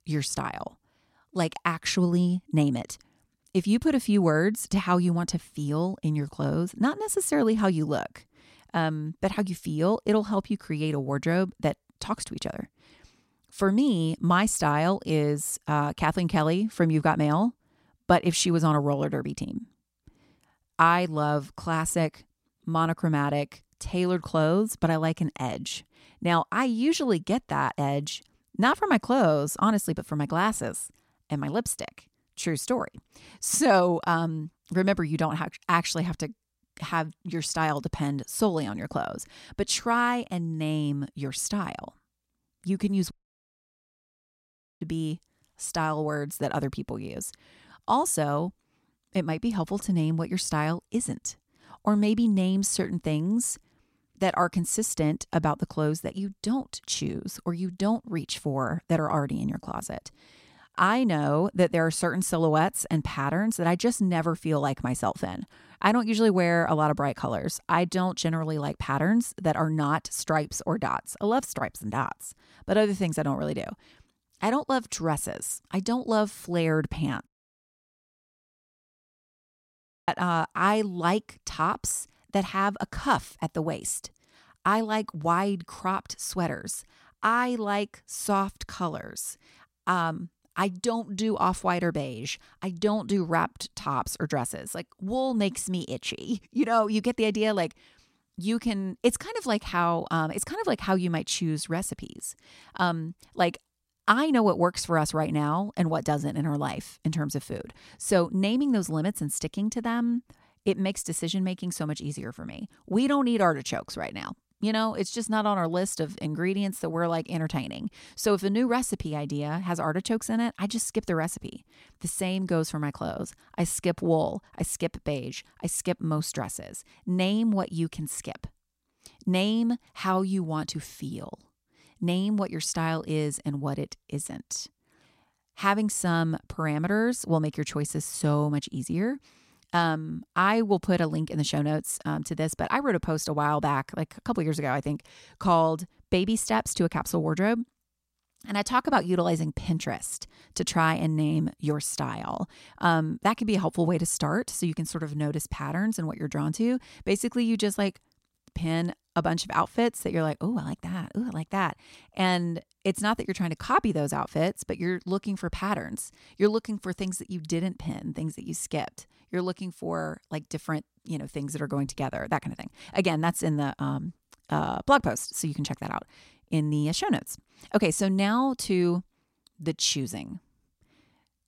your style like actually name it if you put a few words to how you want to feel in your clothes not necessarily how you look um, but how you feel it'll help you create a wardrobe that talks to each other for me my style is uh, kathleen kelly from you've got mail but if she was on a roller derby team i love classic monochromatic tailored clothes but i like an edge now i usually get that edge not for my clothes honestly but for my glasses and my lipstick. True story. So um, remember, you don't have, actually have to have your style depend solely on your clothes, but try and name your style. You can use to be style words that other people use. Also, it might be helpful to name what your style isn't, or maybe name certain things that are consistent about the clothes that you don't choose or you don't reach for that are already in your closet. I know that there are certain silhouettes and patterns that I just never feel like myself in. I don't usually wear a lot of bright colors. I don't generally like patterns that are not stripes or dots. I love stripes and dots, but other things I don't really do. I don't love dresses. I don't love flared pants, that uh, I like tops that have a cuff at the waist. I like wide cropped sweaters. I like soft colors. Um. I don't do off-white or beige. I don't do wrapped tops or dresses. Like wool makes me itchy. You know, you get the idea. Like you can. It's kind of like how. Um, it's kind of like how you might choose recipes. Um, like I know what works for us right now and what doesn't in our life in terms of food. So naming those limits and sticking to them, it makes decision making so much easier for me. We don't need artichokes right now. You know, it's just not on our list of ingredients that we're like entertaining. So, if a new recipe idea has artichokes in it, I just skip the recipe. The same goes for my clothes. I skip wool, I skip beige, I skip most dresses. Name what you can skip, name how you want to feel, name what your style is and what it isn't. Having some parameters will make your choices so much easier. Um I will put a link in the show notes um, to this but I wrote a post a while back like a couple years ago I think called Baby Steps to a Capsule Wardrobe and I talk about utilizing Pinterest to try and name your style. Um, that can be a helpful way to start so you can sort of notice patterns and what you're drawn to. Basically you just like pin a bunch of outfits that you're like oh i like that Ooh, i like that and it's not that you're trying to copy those outfits but you're looking for patterns you're looking for things that you didn't pin things that you skipped you're looking for like different you know things that are going together that kind of thing again that's in the um, uh, blog post so you can check that out in the show notes okay so now to the choosing